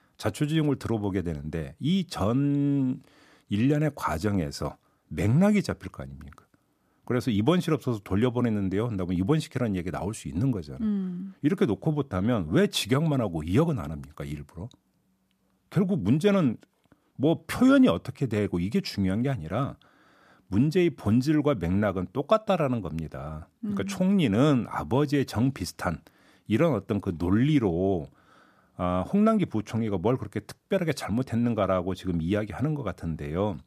자초지종을 들어보게 되는데 이전 일련의 과정에서 맥락이 잡힐 거 아닙니까? 그래서 입원실 없어서 돌려보냈는데요. 한다고 입원시키라는 얘기가 나올 수 있는 거잖아 음. 이렇게 놓고 보다면 왜 직역만 하고 이역은 안 합니까? 일부러. 결국 문제는 뭐 표현이 어떻게 되고 이게 중요한 게 아니라 문제의 본질과 맥락은 똑같다라는 겁니다. 그러니까 음. 총리는 아버지의 정 비슷한 이런 어떤 그 논리로, 아, 홍남기 부총리가 뭘 그렇게 특별하게 잘못했는가라고 지금 이야기 하는 것 같은데요.